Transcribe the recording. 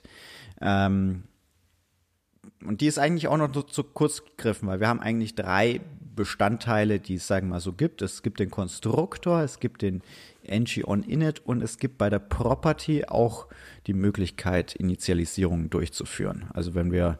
Und die ist eigentlich auch noch so zu kurz gegriffen, weil wir haben eigentlich drei Bestandteile, die es, sagen wir mal, so gibt. Es gibt den Konstruktor, es gibt den Init und es gibt bei der Property auch die Möglichkeit, Initialisierungen durchzuführen. Also wenn wir